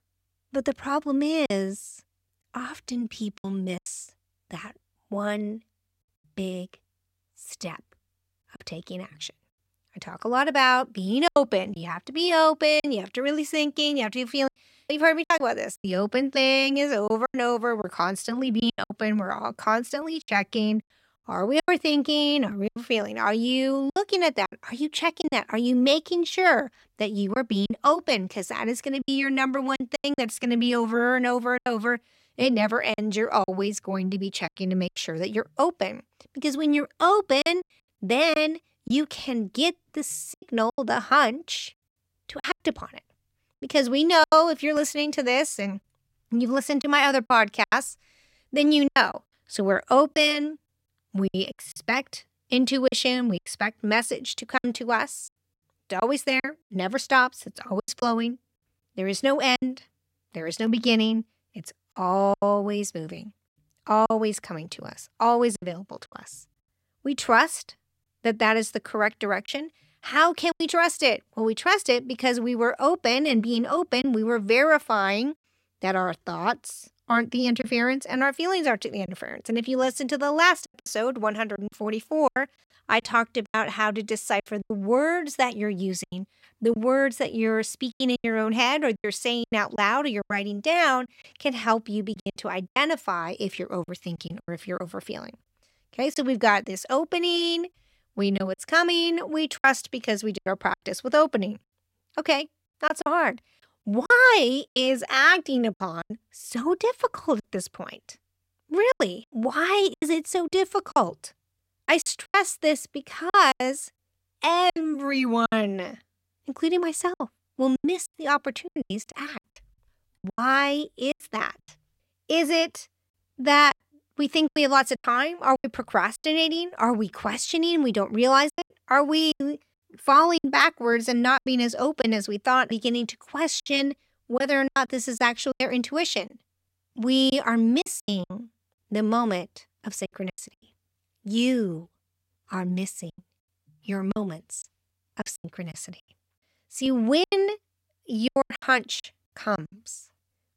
But the problem is often people miss that one big step of taking action. I talk a lot about being open. You have to be open. You have to really think in. You have to feel. You've heard me talk about this. The open thing is over and over. We're constantly being open. We're all constantly checking. Are we overthinking? Are we feeling? Are you looking at that? Are you checking that? Are you making sure that you are being open? Because that is going to be your number one thing that's going to be over and over and over. It never ends. You're always going to be checking to make sure that you're open. Because when you're open, then. You can get the signal, the hunch to act upon it. Because we know if you're listening to this and you've listened to my other podcasts, then you know. So we're open. We expect intuition. We expect message to come to us. It's always there, never stops. It's always flowing. There is no end. There is no beginning. It's always moving, always coming to us, always available to us. We trust that that is the correct direction how can we trust it well we trust it because we were open and being open we were verifying that our thoughts aren't the interference and our feelings aren't the interference and if you listen to the last episode 144 i talked about how to decipher the words that you're using the words that you're speaking in your own head or you're saying out loud or you're writing down can help you begin to identify if you're overthinking or if you're overfeeling okay so we've got this opening we know it's coming, we trust because we did our practice with opening. Okay, not so hard. Why is acting upon so difficult at this point? Really, why is it so difficult? I stress this because everyone, including myself, will miss the opportunities to act. Why is that? Is it that we think we have lots of time. Are we procrastinating? Are we questioning? We don't realize it. Are we falling backwards and not being as open as we thought, beginning to question whether or not this is actually our intuition? We are missing the moment of synchronicity. You are missing your moments of synchronicity. See, when your hunch comes,